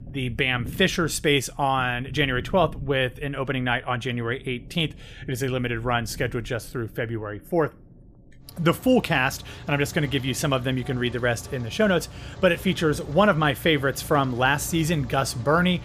the bam fisher space on january 12th with an opening night on january 18th it is a limited run scheduled just through february 4th the full cast, and I'm just going to give you some of them. You can read the rest in the show notes. But it features one of my favorites from last season Gus Burney,